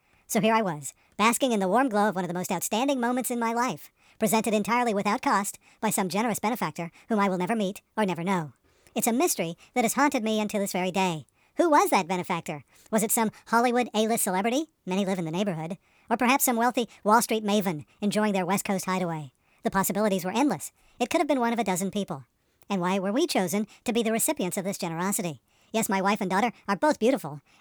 So here I was, basking in the warm glow of one of the most outstanding moments in my life, presented entirely without cost by some generous benefactor whom I will never meet or never know. It's a mystery that has haunted me until this very day. Who was that benefactor? Was it some Hollywood A list celebrity? Many live in the neighborhood. Or perhaps some wealthy Wall Street maven enjoying their West Coast hideaway? The possibilities were endless. It could have been one of a dozen people. And why were we chosen to be the recipients of this generosity? Yes, my wife and daughter are both beautiful,